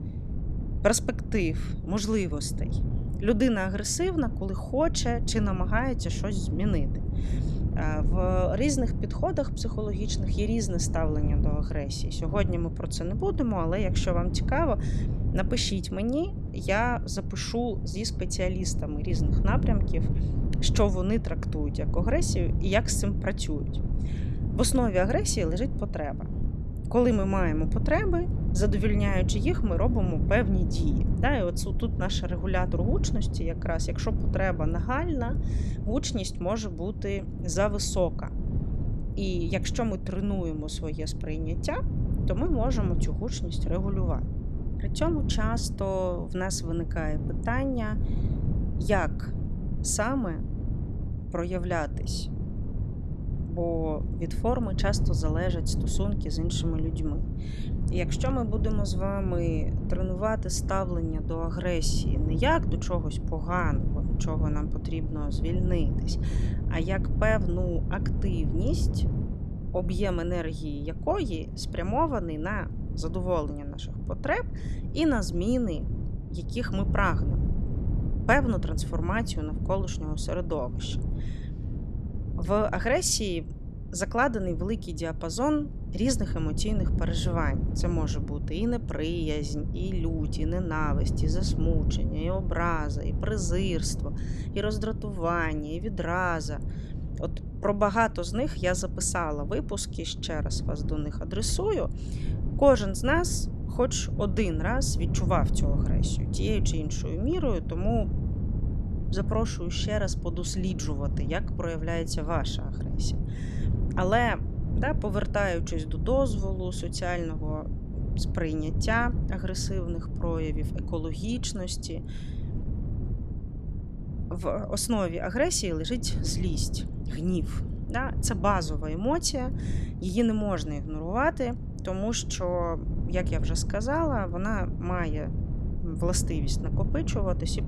перспектив можливостей. Людина агресивна, коли хоче чи намагається щось змінити. В різних підходах психологічних є різне ставлення до агресії. Сьогодні ми про це не будемо, але якщо вам цікаво, напишіть мені, я запишу зі спеціалістами різних напрямків. Що вони трактують як агресію і як з цим працюють? В основі агресії лежить потреба. Коли ми маємо потреби, задовільняючи їх, ми робимо певні дії. І от тут наш регулятор гучності, якраз якщо потреба нагальна, гучність може бути зависока. І якщо ми тренуємо своє сприйняття, то ми можемо цю гучність регулювати. При цьому часто в нас виникає питання, як саме. Проявлятись, бо від форми часто залежать стосунки з іншими людьми. І якщо ми будемо з вами тренувати ставлення до агресії не як до чогось поганого, від чого нам потрібно звільнитись, а як певну активність, об'єм енергії якої спрямований на задоволення наших потреб і на зміни, яких ми прагнемо. Певну трансформацію навколишнього середовища. В агресії закладений великий діапазон різних емоційних переживань. Це може бути і неприязнь, і лють, і ненависть, і засмучення, і образа, і презирство, і роздратування, і відраза. От Про багато з них я записала випуски, ще раз вас до них адресую. Кожен з нас. Хоч один раз відчував цю агресію тією чи іншою мірою, тому запрошую ще раз подосліджувати, як проявляється ваша агресія. Але, да, повертаючись до дозволу, соціального сприйняття агресивних проявів, екологічності. В основі агресії лежить злість, гнів. Да? Це базова емоція, її не можна ігнорувати. Тому що, як я вже сказала, вона має властивість накопичуватись і